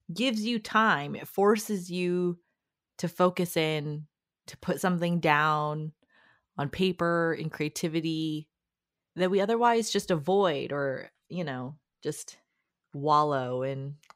gives you time. It forces you to focus in, to put something down on paper in creativity that we otherwise just avoid or, you know, just. Wallow in